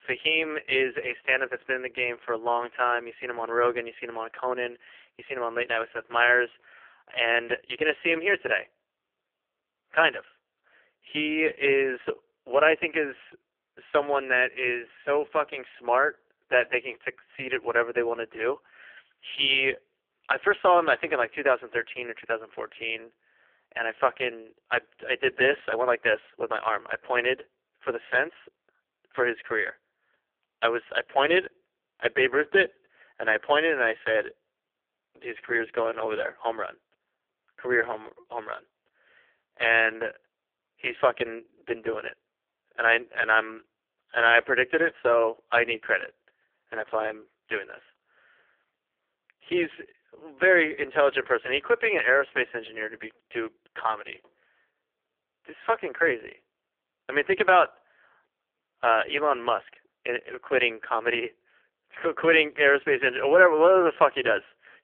Fahim is a stand-up that's been in the game for a long time. You've seen him on Rogan, you've seen him on Conan, you've seen him on Late Night with Seth Meyers and you're going to see him here today. Kind of. He is what I think is someone that is so fucking smart that they can succeed at whatever they want to do. He I first saw him I think in like 2013 or 2014 and i fucking I, I did this i went like this with my arm i pointed for the fence for his career i was i pointed i babe ruthed it and i pointed and i said his career is going over there home run career home, home run and he's fucking been doing it and i and i'm and i predicted it so i need credit and that's why i'm doing this he's very intelligent person equipping an aerospace engineer to be do comedy. This is fucking crazy. I mean, think about uh, Elon Musk in quitting comedy, qu- quitting aerospace, engineer whatever, whatever the fuck he does.